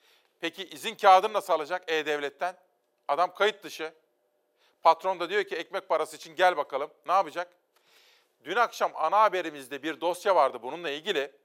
Peki izin kağıdını nasıl alacak E-Devlet'ten? Adam kayıt dışı. Patron da diyor ki ekmek parası için gel bakalım. Ne yapacak? Dün akşam ana haberimizde bir dosya vardı bununla ilgili.